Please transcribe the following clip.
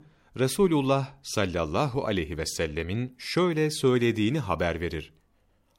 Resulullah sallallahu aleyhi ve sellemin şöyle söylediğini haber verir.